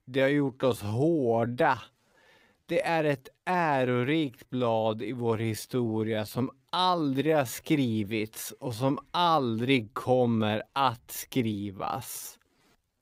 Det har gjort oss hårda. Det är ett ärorikt blad i vår historia som aldrig har skrivits och som aldrig kommer att skrivas.